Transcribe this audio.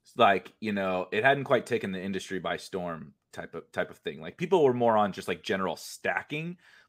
like you know it hadn't quite taken the industry by storm Type of type of thing like people were more on just like general stacking,